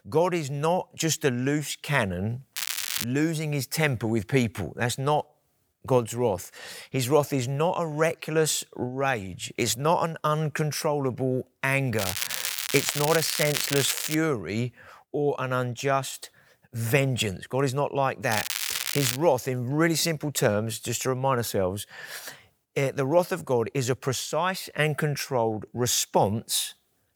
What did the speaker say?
God is not just a loose cannon. Losing his temper with people. That's not God's wrath. His wrath is not a reckless rage. It's not an uncontrollable anger. It's not a senseless fury or an unjust vengeance. God is not like that. His wrath, in really simple terms, just to remind ourselves, the wrath of God is a precise and controlled response